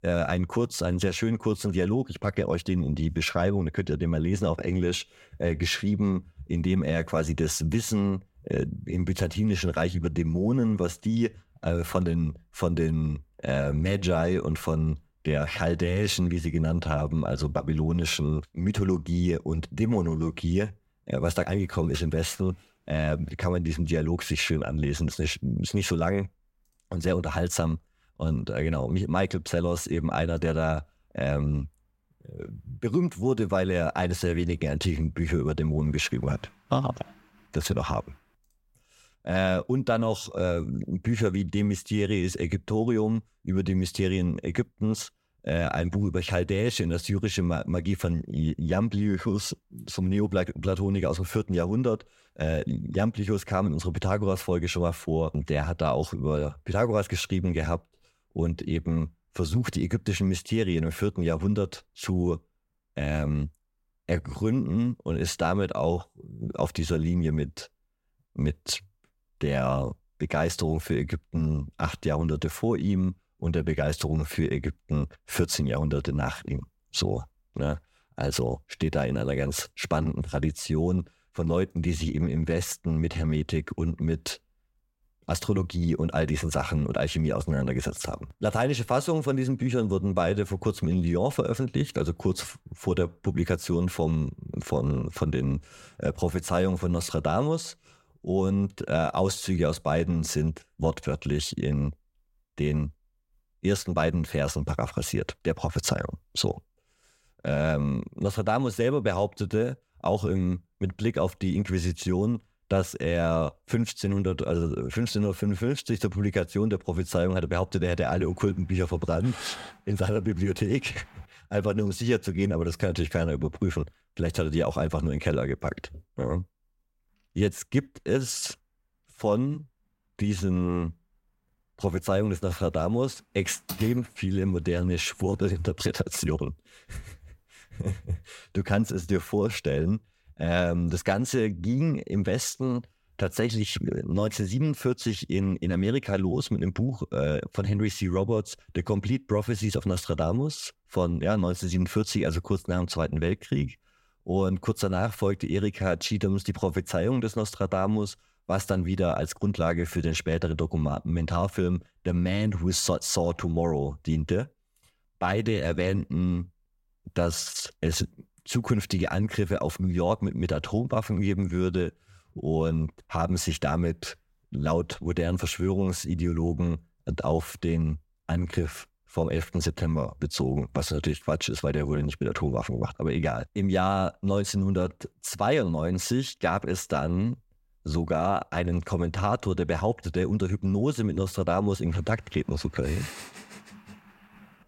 einen kurz einen sehr schönen kurzen Dialog, ich packe euch den in die Beschreibung, da könnt ihr den mal lesen auf Englisch, äh, geschrieben, indem er quasi das Wissen äh, im Byzantinischen Reich über Dämonen, was die äh, von den von den äh, Magi und von der Chaldäischen, wie sie genannt haben, also Babylonischen Mythologie und Dämonologie, äh, was da angekommen ist im Westen. Kann man sich in diesem Dialog sich schön anlesen. Es ist nicht, ist nicht so lang und sehr unterhaltsam. Und äh, genau, Michael Psellos, eben einer, der da ähm, berühmt wurde, weil er eines der wenigen antiken Bücher über Dämonen geschrieben hat, Aha. das wir noch haben. Äh, und dann noch äh, Bücher wie Demisterius Ägyptorium über die Mysterien Ägyptens. Ein Buch über Chaldäische und der syrische Magie von Jamblichus, zum Neoplatoniker aus dem 4. Jahrhundert. Jamblichus kam in unserer Pythagoras-Folge schon mal vor, und der hat da auch über Pythagoras geschrieben, gehabt und eben versucht, die ägyptischen Mysterien im 4. Jahrhundert zu ähm, ergründen und ist damit auch auf dieser Linie mit, mit der Begeisterung für Ägypten acht Jahrhunderte vor ihm und der Begeisterung für Ägypten 14 Jahrhunderte nach ihm. So, ne? Also steht da in einer ganz spannenden Tradition von Leuten, die sich eben im Westen mit Hermetik und mit Astrologie und all diesen Sachen und Alchemie auseinandergesetzt haben. Lateinische Fassungen von diesen Büchern wurden beide vor kurzem in Lyon veröffentlicht, also kurz vor der Publikation vom, von, von den Prophezeiungen von Nostradamus. Und äh, Auszüge aus beiden sind wortwörtlich in den ersten beiden Versen paraphrasiert, der Prophezeiung. So, ähm, Nostradamus selber behauptete, auch im, mit Blick auf die Inquisition, dass er 1555 also zur Publikation der Prophezeiung hatte behauptet, er hätte alle okkulten Bücher verbrannt in seiner Bibliothek, einfach nur um sicher zu gehen, aber das kann natürlich keiner überprüfen. Vielleicht hat er die auch einfach nur in den Keller gepackt. Ja. Jetzt gibt es von diesen Prophezeiung des Nostradamus, extrem viele moderne Schwurbelinterpretationen. du kannst es dir vorstellen. Ähm, das Ganze ging im Westen tatsächlich 1947 in, in Amerika los mit dem Buch äh, von Henry C. Roberts, The Complete Prophecies of Nostradamus von ja, 1947, also kurz nach dem Zweiten Weltkrieg. Und kurz danach folgte Erika Cheatham's die Prophezeiung des Nostradamus was dann wieder als Grundlage für den späteren Dokumentarfilm The Man Who Saw Tomorrow diente. Beide erwähnten, dass es zukünftige Angriffe auf New York mit, mit Atomwaffen geben würde und haben sich damit laut modernen Verschwörungsideologen auf den Angriff vom 11. September bezogen. Was natürlich Quatsch ist, weil der wurde nicht mit Atomwaffen gemacht, aber egal. Im Jahr 1992 gab es dann... Sogar einen Kommentator, der behauptete, unter Hypnose mit Nostradamus in Kontakt geht zu können.